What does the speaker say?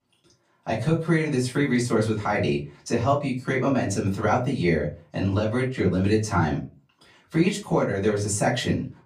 I co-created this free resource with Heidi to help you create momentum throughout the year and leverage your limited time. For each quarter, there is a section